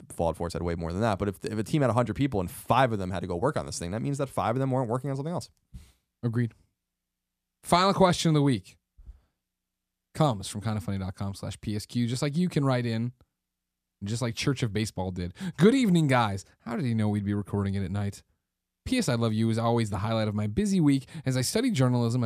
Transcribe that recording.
Flawed Force had way more than that, but if, if a team had hundred people and five of them had to go work on this thing, that means that five of them weren't working on something else. Agreed. Final question of the week comes from kind of slash PSQ, just like you can write in. Just like Church of Baseball did. Good evening, guys. How did he know we'd be recording it at night? PS I Love You is always the highlight of my busy week as I study journalism